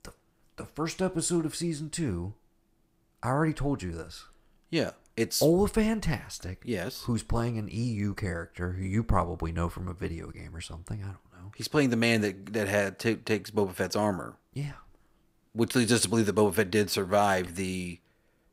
The, the first episode of season two, I already told you this. Yeah, it's Ola fantastic. Yes, who's playing an EU character who you probably know from a video game or something. I don't know. He's playing the man that that had t- takes Boba Fett's armor. Yeah, which leads us to believe that Boba Fett did survive the.